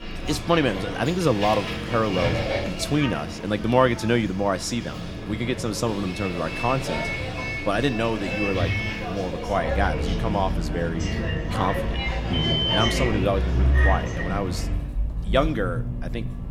It's funny, man. I think there's a lot of parallels between us, and like the more I get to know you, the more I see them. We can get some some of them in terms of our content, but I didn't know that you were like more of a quiet guy because you come off as very confident, mm-hmm. and I'm someone who's always been really quiet. And when I was younger, I think